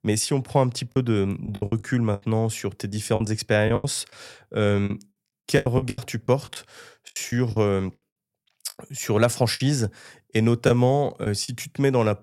Mais si on prend un petit peu de, de recul maintenant sur tes différentes expériences, euh, quel regard tu portes sur... Euh, sur la franchise et notamment euh, si tu te mets dans la